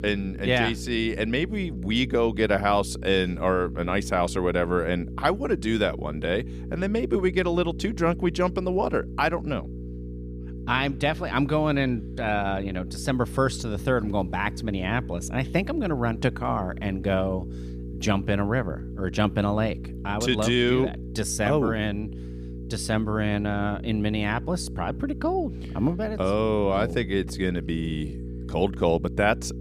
and, and yeah. J C and maybe we go get a house and or an ice house or whatever and I wanna do that one day. And then maybe we get a little too drunk, we jump in the water. I don't know. I'm definitely. I'm going in. Uh, you know, December first to the third. I'm going back to Minneapolis, and I think I'm going to rent a car and go jump in a river or jump in a lake. I would to love do to do that. December oh. in December in uh in Minneapolis. Probably pretty cold. I'm gonna bet it's. Oh, cold. I think it's going to be cold, cold. But that's